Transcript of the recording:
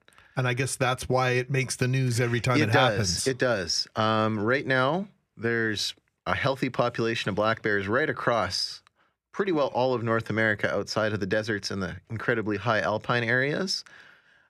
and I guess that's why it makes the news every time it, it does. happens. It does. Um, right now, there's a healthy population of black bears right across pretty well all of North America outside of the deserts and in the incredibly high alpine areas.